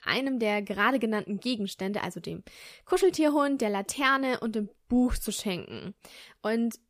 einem der gerade genannten Gegenstände, also dem Kuscheltierhund, der Laterne und dem Buch zu schenken. Und